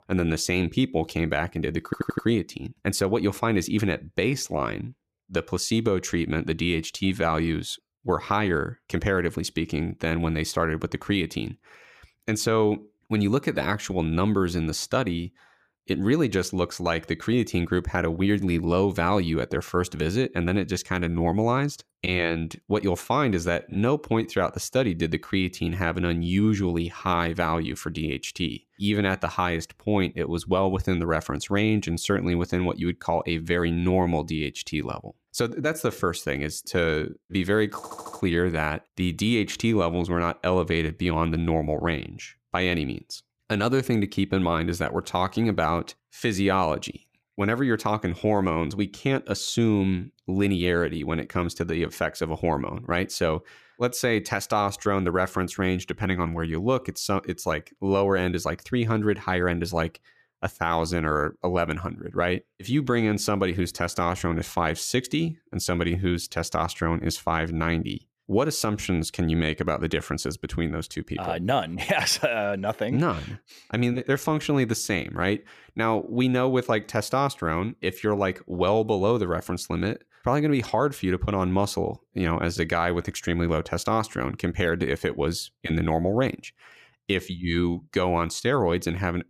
and then the same people came back and did the creatine. And so what you'll find is even at baseline, the placebo treatment, the DHT values, were higher, comparatively speaking, than when they started with the creatine. And so when you look at the actual numbers in the study, it really just looks like the creatine group had a weirdly low value at their first visit and then it just kind of normalized. And what you'll find is that no point throughout the study did the creatine have an unusually high value for DHT. Even at the highest point, it was well within the reference range and certainly within what you would call a very normal DHT level. So that's the first thing is to be very clear that the DHT levels were not elevated beyond the normal range by any means. Another thing to keep in mind is that we're talking about physiology. Whenever you're talking hormones, we can't assume linearity when it comes to the effects of a hormone, right? So let's say testosterone the reference range depending on where you look it's so, it's like lower end is like 300, higher end is like 1,000 or 1,100, right? If you bring in somebody whose testosterone is 560 and somebody whose testosterone is 590, what assumptions can you make about the differences between those two people? Uh, none. Yes, uh, nothing. None. I mean, they're functionally the same, right? Now, we know with like testosterone, if you're like well below the reference limit, probably going to be hard for you to put on muscle, you know, as a guy with extremely low testosterone compared to if it was in the normal range. If you go on steroids and have an